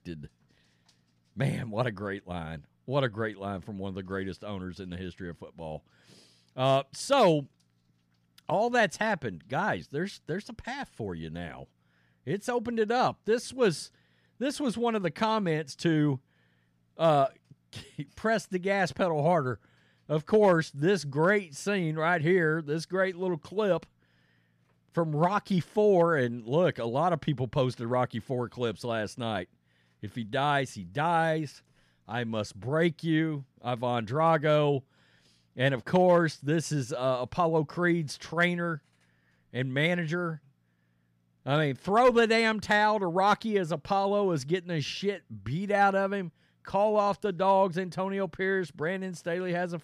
Man, what a great line what a great line from one of the greatest owners in the history of football uh, so all that's happened guys there's there's a path for you now it's opened it up this was this was one of the comments to uh, press the gas pedal harder of course this great scene right here this great little clip from rocky 4 and look a lot of people posted rocky 4 clips last night if he dies he dies I must break you, Ivan Drago, and of course this is uh, Apollo Creed's trainer and manager. I mean, throw the damn towel to Rocky as Apollo is getting the shit beat out of him. Call off the dogs, Antonio Pierce. Brandon Staley has a